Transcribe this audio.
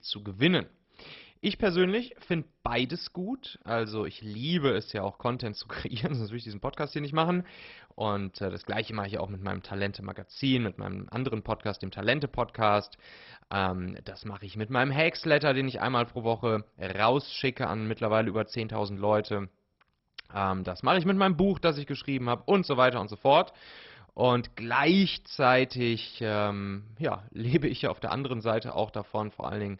zu gewinnen. Ich persönlich finde beides gut. Also, ich liebe es ja auch, Content zu kreieren, sonst würde ich diesen Podcast hier nicht machen. Und äh, das Gleiche mache ich auch mit meinem Talente-Magazin, mit meinem anderen Podcast, dem Talente-Podcast. Ähm, das mache ich mit meinem Hacksletter, den ich einmal pro Woche rausschicke an mittlerweile über 10.000 Leute. Ähm, das mache ich mit meinem Buch, das ich geschrieben habe und so weiter und so fort. Und gleichzeitig ähm, ja, lebe ich ja auf der anderen Seite auch davon, vor allen Dingen